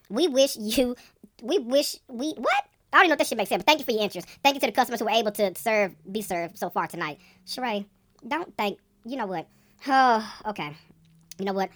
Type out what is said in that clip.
We wish you, we wish we what? I don't even know if that shit makes sense. But thank you for your interest. Thank you to the customers who were able to serve, be served so far tonight. Sheree, don't thank. You know what? Oh, okay. You know what?